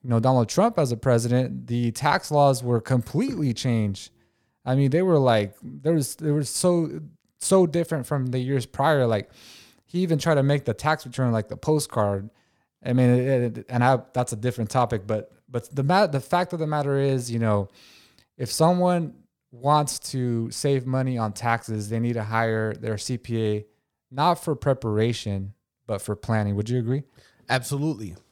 know donald trump as a president the tax laws were completely changed i mean they were like there was there they so so different from the years prior like he even tried to make the tax return like the postcard i mean it, it, and I, that's a different topic but but the mat, the fact of the matter is you know if someone wants to save money on taxes they need to hire their cpa not for preparation but for planning would you agree Absolutely,